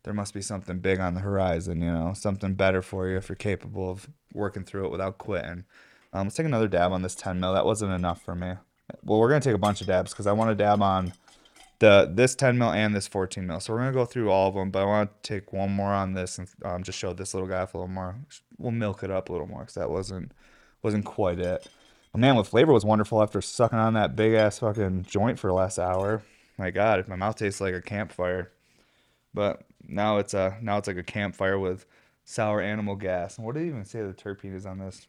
there must be something big on the horizon, you know, something better for you if you're capable of working through it without quitting. Um, let's take another dab on this 10 mil. That wasn't enough for me. Well, we're gonna take a bunch of dabs because I want to dab on the this 10 mil and this 14 mil. So we're gonna go through all of them, but I want to take one more on this and um, just show this little guy a little more. We'll milk it up a little more because that wasn't wasn't quite it. But man, with flavor was wonderful after sucking on that big ass fucking joint for the last hour. My god, my mouth tastes like a campfire. But now it's a now it's like a campfire with sour animal gas. And what do you even say the terpenes on this?